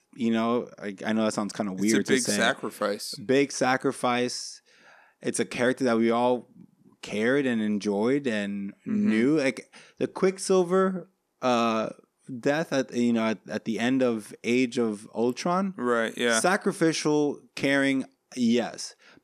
you know i, I know that sounds kind of weird it's a big to say sacrifice it. big sacrifice it's a character that we all cared and enjoyed and mm-hmm. knew like the quicksilver uh death at you know at, at the end of age of ultron right yeah sacrificial caring yes